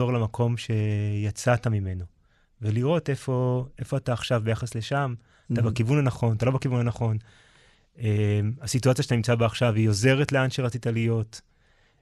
למקום שיצאת ממנו, ולראות איפה, איפה אתה עכשיו ביחס לשם, אתה mm-hmm. בכיוון הנכון, אתה לא בכיוון הנכון. הסיטואציה שאתה נמצא בה עכשיו היא עוזרת לאן שרצית להיות.